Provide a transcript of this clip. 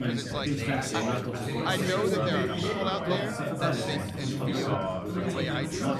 it's like I, I know that there are people out there that think and feel the way I do.